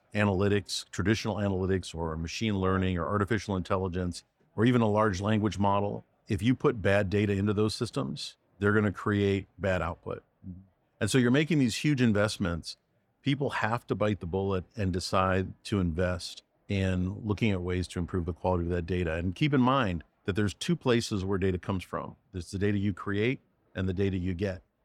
analytics, traditional analytics, or machine learning, or artificial intelligence, or even a large language model, if you put bad data into those systems, they're going to create bad output. And so you're making these huge investments. People have to bite the bullet and decide to invest in looking at ways to improve the quality of that data. And keep in mind, but there's two places where data comes from. There's the data you create and the data you get,